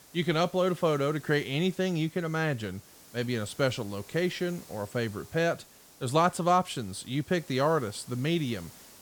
You can upload a photo to create anything you can imagine, maybe in a special location or a favorite pet. There's lots of options. You pick the artist, the medium,